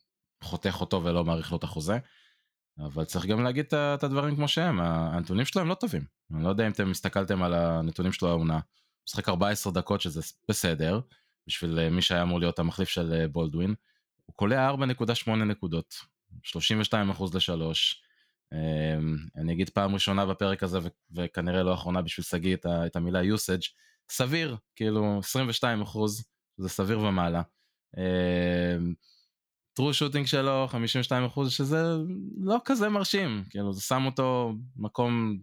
חותך אותו ולא מעריך לו את החוזה אבל צריך גם להגיד את הדברים כמו שהם הה... הנתונים שלו הם לא טובים אני לא יודע אם אתם הסתכלתם על הנתונים שלו העונה משחק 14 דקות שזה בסדר בשביל מי שהיה אמור להיות המחליף של בולדווין, הוא קולע 4.8 נקודות. 32% ל-3. אני אגיד פעם ראשונה בפרק הזה, ו- וכנראה לא אחרונה בשביל שגיא את, ה- את המילה usage, סביר, כאילו, 22% זה סביר ומעלה. טרו שוטינג שלו, 52%, שזה לא כזה מרשים, כאילו, זה שם אותו מקום